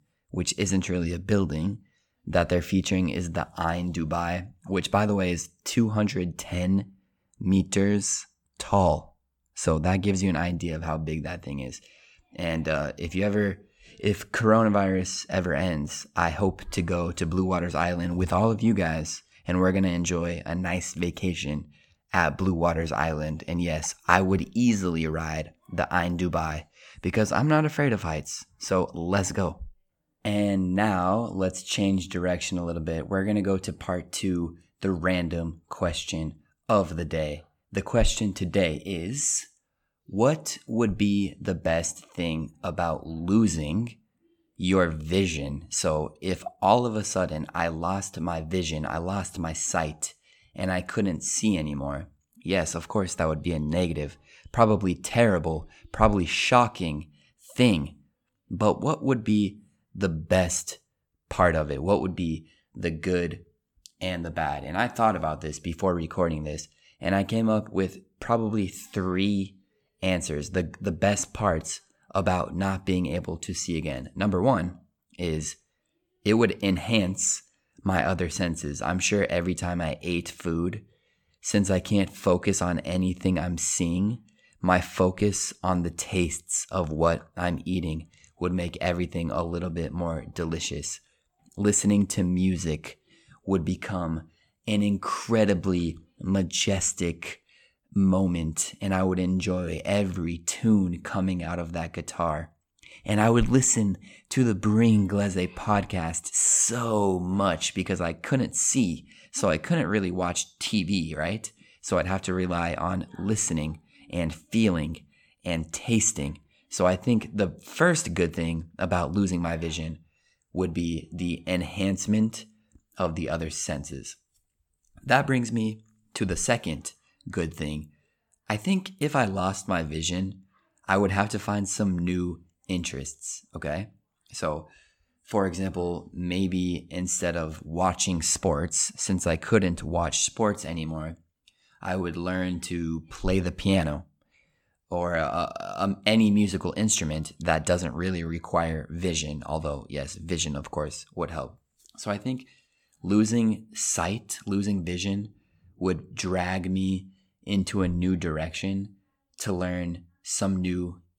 which isn't really a building, that they're featuring is the Ain Dubai, which by the way is two hundred ten meters. Tall. So that gives you an idea of how big that thing is. And uh, if you ever, if coronavirus ever ends, I hope to go to Blue Waters Island with all of you guys. And we're going to enjoy a nice vacation at Blue Waters Island. And yes, I would easily ride the Ain Dubai because I'm not afraid of heights. So let's go. And now let's change direction a little bit. We're going to go to part two the random question of the day. The question today is What would be the best thing about losing your vision? So, if all of a sudden I lost my vision, I lost my sight, and I couldn't see anymore, yes, of course, that would be a negative, probably terrible, probably shocking thing. But what would be the best part of it? What would be the good and the bad? And I thought about this before recording this and i came up with probably 3 answers the the best parts about not being able to see again number 1 is it would enhance my other senses i'm sure every time i ate food since i can't focus on anything i'm seeing my focus on the tastes of what i'm eating would make everything a little bit more delicious listening to music would become an incredibly majestic moment and I would enjoy every tune coming out of that guitar. And I would listen to the Bring Glazé podcast so much because I couldn't see, so I couldn't really watch TV, right? So I'd have to rely on listening and feeling and tasting. So I think the first good thing about losing my vision would be the enhancement of the other senses. That brings me to the second good thing, I think if I lost my vision, I would have to find some new interests. Okay. So, for example, maybe instead of watching sports, since I couldn't watch sports anymore, I would learn to play the piano or uh, um, any musical instrument that doesn't really require vision. Although, yes, vision, of course, would help. So, I think losing sight, losing vision would drag me into a new direction to learn some new